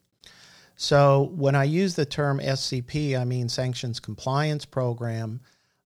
So when I use the term SCP, I mean Sanctions Compliance Program,